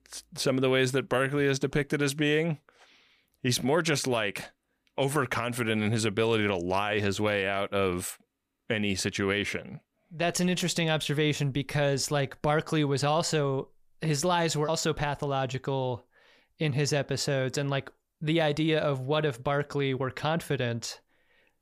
some of the ways that Barkley is depicted as being. He's more just like overconfident in his ability to lie his way out of any situation. That's an interesting observation because like Barkley was also his lies were also pathological in his episodes and like the idea of what if Barkley were confident